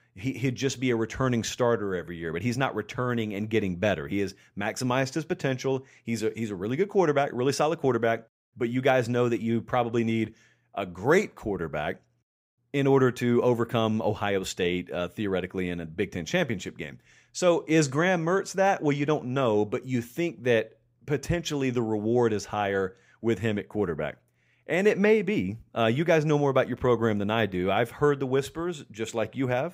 he, he'd just be a returning starter every year. But he's not returning and getting better. He has maximized his potential. He's a he's a really good quarterback, really solid quarterback. But you guys know that you probably need a great quarterback in order to overcome Ohio State uh, theoretically in a Big Ten championship game. So is Graham Mertz that? Well, you don't know, but you think that. Potentially, the reward is higher with him at quarterback. And it may be. Uh, you guys know more about your program than I do. I've heard the whispers just like you